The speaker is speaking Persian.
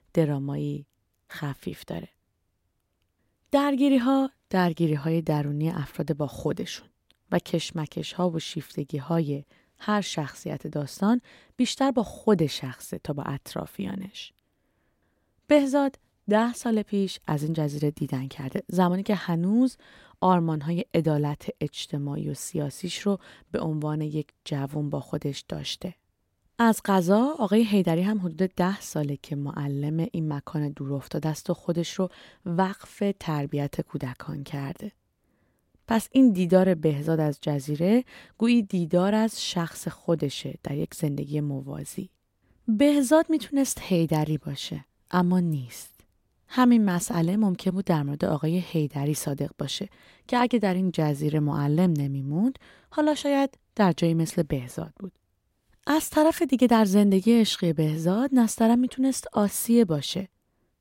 درامایی خفیف داره درگیری ها درگیری های درونی افراد با خودشون و کشمکش ها و شیفتگی های هر شخصیت داستان بیشتر با خود شخصه تا با اطرافیانش. بهزاد ده سال پیش از این جزیره دیدن کرده زمانی که هنوز آرمان های ادالت اجتماعی و سیاسیش رو به عنوان یک جوان با خودش داشته. از قضا آقای هیدری هم حدود ده ساله که معلم این مکان دور افتادست و خودش رو وقف تربیت کودکان کرده. پس این دیدار بهزاد از جزیره گویی دیدار از شخص خودشه در یک زندگی موازی. بهزاد میتونست هیدری باشه اما نیست. همین مسئله ممکن بود در مورد آقای هیدری صادق باشه که اگه در این جزیره معلم نمیموند حالا شاید در جایی مثل بهزاد بود. از طرف دیگه در زندگی عشقی بهزاد نسترم میتونست آسیه باشه.